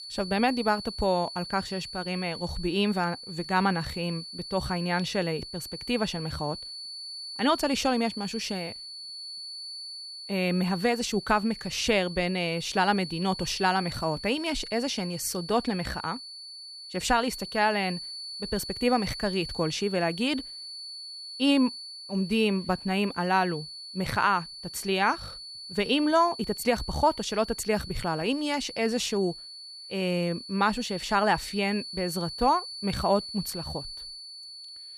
עכשיו, באמת דיברת פה על כך שיש פערים רוחביים וגם אנכיים בתוך העניין של פרספקטיבה של מחאות. אני רוצה לשאול אם יש משהו שמהווה איזשהו קו מקשר בין שלל המדינות או שלל המחאות. האם יש איזשהן יסודות למחאה שאפשר להסתכל עליהן בפרספקטיבה מחקרית כלשהי ולהגיד, אם עומדים בתנאים הללו, מחאה תצליח, ואם לא, היא תצליח פחות או שלא תצליח בכלל. האם יש איזשהו אה, משהו שאפשר לאפיין בעזרתו, מחאות מוצלחות?